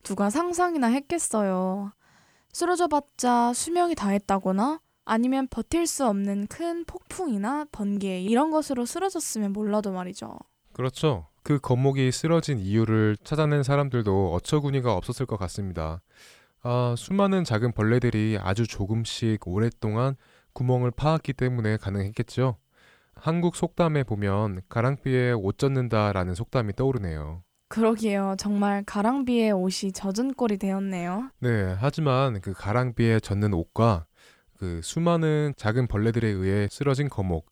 누가 상상이나 했겠어요 쓰러져 봤자 수명이 다 했다거나 아니면 버틸 수 없는 큰 폭풍이나 번개 이런 것으로 쓰러졌으면 몰라도 말이죠 그렇죠 그 거목이 쓰러진 이유를 찾아낸 사람들도 어처구니가 없었을 것 같습니다 아, 수많은 작은 벌레들이 아주 조금씩 오랫동안 구멍을 파왔기 때문에 가능했겠죠 한국 속담에 보면, 가랑비에 옷 젖는다 라는 속담이 떠오르네요. 그러게요. 정말 가랑비에 옷이 젖은 꼴이 되었네요. 네. 하지만 그 가랑비에 젖는 옷과 그 수많은 작은 벌레들에 의해 쓰러진 거목.